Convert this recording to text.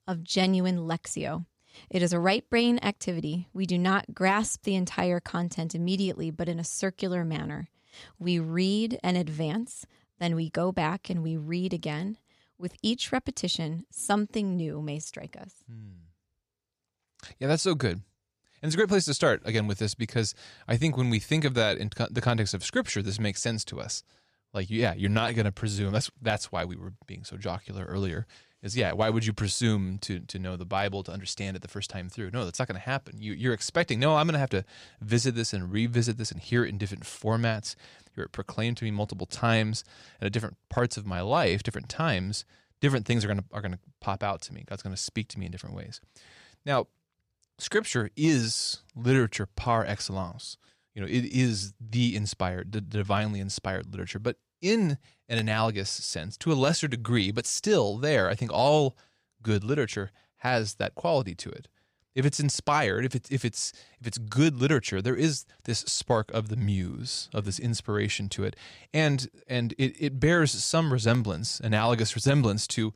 of genuine lexio. It is a right brain activity. We do not grasp the entire content immediately but in a circular manner. We read and advance, then we go back and we read again. With each repetition, something new may strike us. Hmm. Yeah, that's so good, and it's a great place to start again with this because I think when we think of that in co- the context of Scripture, this makes sense to us. Like, yeah, you're not going to presume. That's that's why we were being so jocular earlier. Is yeah? Why would you presume to to know the Bible to understand it the first time through? No, that's not going to happen. You are expecting no. I'm going to have to visit this and revisit this and hear it in different formats. Hear it proclaimed to me multiple times at different parts of my life, different times, different things are going to are going to pop out to me. God's going to speak to me in different ways. Now, Scripture is literature par excellence. You know, it is the inspired, the divinely inspired literature, but in an analogous sense to a lesser degree but still there i think all good literature has that quality to it if it's inspired if it's if it's if it's good literature there is this spark of the muse of this inspiration to it and and it, it bears some resemblance analogous resemblance to